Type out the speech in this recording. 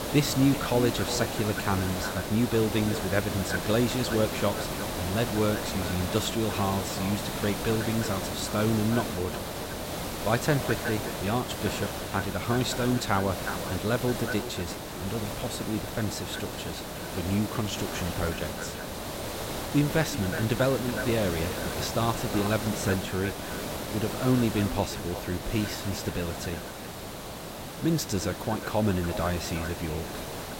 This new college of secular canons had new buildings with evidence of glaziers' workshops and lead works using industrial hearths used to create buildings out of stone and not wood. By 1050, the Archbishop added a high stone tower and levelled the ditches and other possibly defensive structures for new construction projects. The investment and development of the area at the start of the 11th century would have only been possible through peace and stability. Minsters are quite common in the Diocese of York,